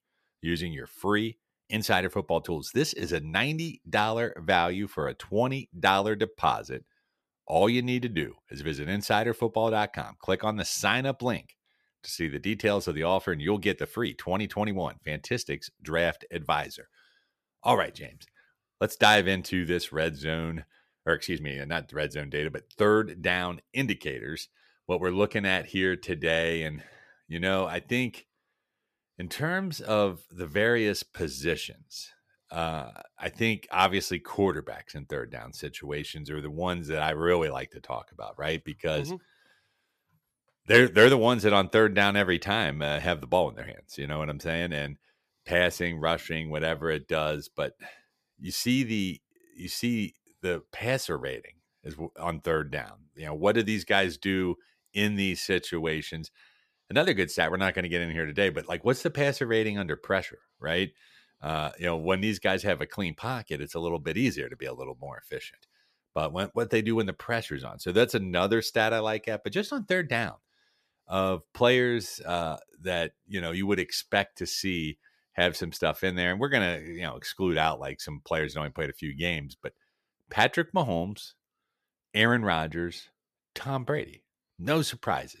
using your free Insider Football tools. This is a $90 value for a $20 deposit. All you need to do is visit insiderfootball.com, click on the sign up link to see the details of the offer, and you'll get the free 2021 Fantastics Draft Advisor. All right, James. Let's dive into this red zone, or excuse me, not red zone data, but third down indicators what we're looking at here today and you know, I think in terms of the various positions, uh I think obviously quarterbacks in third down situations are the ones that I really like to talk about, right? Because mm-hmm. they are they're the ones that on third down every time uh, have the ball in their hands, you know what I'm saying? And passing rushing whatever it does but you see the you see the passer rating is on third down you know what do these guys do in these situations another good stat we're not going to get in here today but like what's the passer rating under pressure right uh, you know when these guys have a clean pocket it's a little bit easier to be a little more efficient but when, what they do when the pressure's on so that's another stat I like at but just on third down of players uh, that you know you would expect to see, have some stuff in there, and we're going to, you know, exclude out like some players that only played a few games, but Patrick Mahomes, Aaron Rodgers, Tom Brady. No